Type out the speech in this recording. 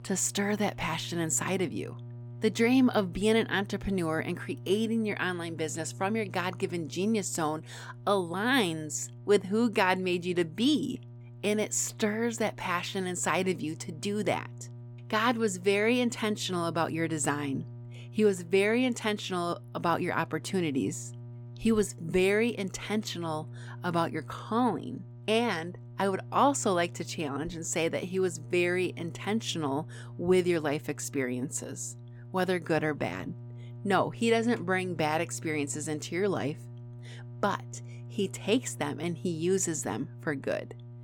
to stir that passion inside of you. The dream of being an entrepreneur and creating your online business from your God given genius zone aligns with who God made you to be. And it stirs that passion inside of you to do that. God was very intentional about your design. He was very intentional about your opportunities. He was very intentional about your calling. And I would also like to challenge and say that He was very intentional with your life experiences. Whether good or bad. No, he doesn't bring bad experiences into your life, but he takes them and he uses them for good.